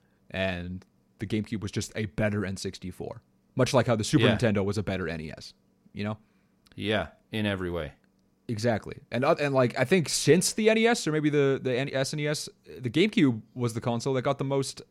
and the GameCube was just a better N sixty four. Much like how the Super yeah. Nintendo was a better NES. You know. Yeah, in every way, exactly. And uh, and like I think since the NES or maybe the the SNES, the GameCube was the console that got the most